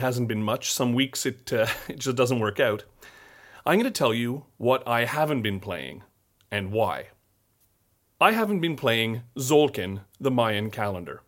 hasn't been much, some weeks it, uh, it just doesn't work out, I'm going to tell you what I haven't been playing and why. I haven't been playing Zolkin, the Mayan calendar.